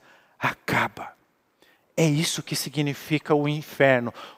acaba. É isso que significa o inferno,